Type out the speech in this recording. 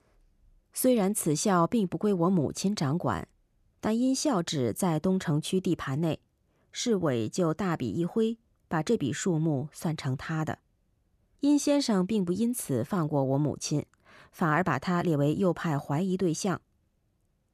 。虽然此校并不归我母亲掌管，但因校址在东城区地盘内，市委就大笔一挥，把这笔数目算成他的。殷先生并不因此放过我母亲，反而把他列为右派怀疑对象